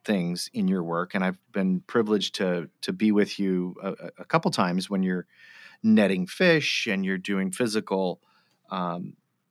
things in your work and i've been privileged to, to be with you a, a couple times when you're netting fish and you're doing physical um,